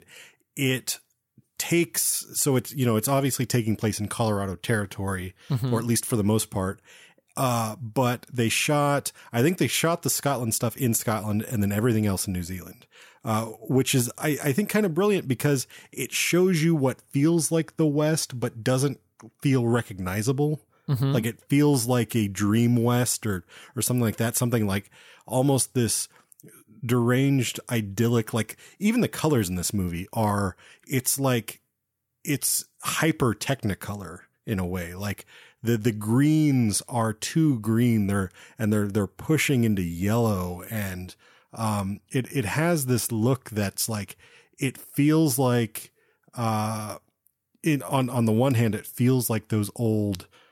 it takes so it's you know it's obviously taking place in colorado territory mm-hmm. or at least for the most part uh, but they shot i think they shot the scotland stuff in scotland and then everything else in new zealand uh, which is I, I think kind of brilliant because it shows you what feels like the west but doesn't feel recognizable mm-hmm. like it feels like a dream west or or something like that something like almost this deranged idyllic like even the colors in this movie are it's like it's hyper technicolor in a way like the the greens are too green they're and they're they're pushing into yellow and um it it has this look that's like it feels like uh in on on the one hand it feels like those old.